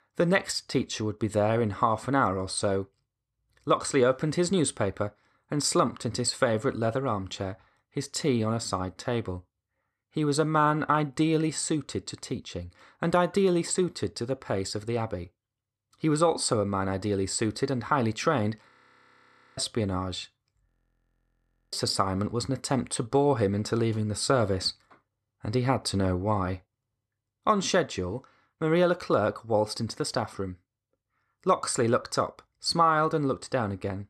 the next teacher would be there in half an hour or so locksley opened his newspaper and slumped into his favorite leather armchair his tea on a side table. He was a man ideally suited to teaching, and ideally suited to the pace of the Abbey. He was also a man ideally suited and highly trained espionage. this assignment was an attempt to bore him into leaving the service, and he had to know why. On schedule, Maria Leclerc waltzed into the staff room. Locksley looked up, smiled, and looked down again.